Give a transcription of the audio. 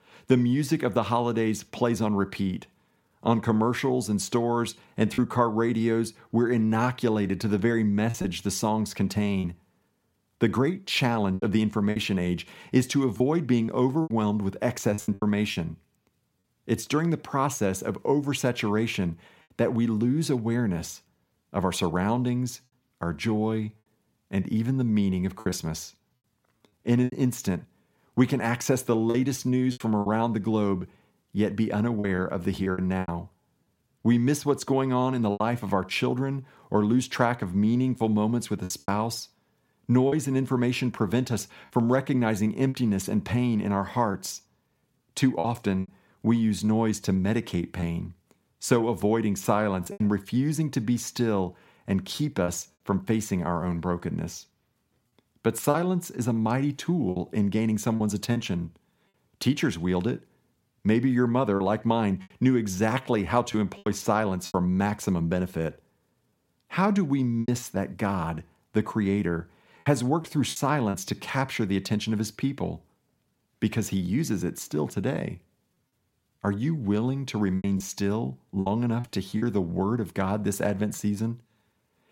The music of the holidays plays on repeat. On commercials and stores and through car radios, we're inoculated to the very message the songs contain. The great challenge of the information age is to avoid being overwhelmed with excess information. It's during the process of oversaturation that we lose awareness of our surroundings. Our joy, and even the meaning of Christmas. In an instant, we can access the latest news from around the globe, yet be unaware of the here and now. We miss what's going on in the life of our children or lose track of meaningful moments with a spouse. Noise and information prevent us from recognizing emptiness and pain in our hearts. Too often, we use noise to medicate pain, so avoiding silence and refusing to be still. And keep us from facing our own brokenness. But silence is a mighty tool in gaining someone's attention. Teachers wield it. Maybe your mother, like mine, knew exactly how to employ silence for maximum benefit. How do we miss that God, the Creator, has worked through silence to capture the attention of His people? Because He uses it still today. Are you willing to remain still long enough to hear the Word of God this Advent season?